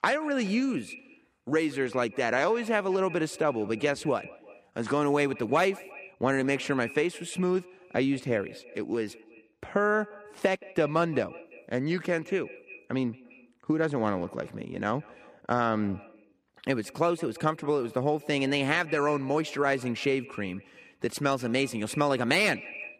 I don't really use razors like that. I always have a little bit of stubble, but guess what? I was going away with the wife. Wanted to make sure my face was smooth, I used Harry's. It was perfectamundo. And you can too. I mean, who doesn't want to look like me, you know? Um, it was close, it was comfortable, it was the whole thing. And they have their own moisturizing shave cream that smells amazing. You'll smell like a man.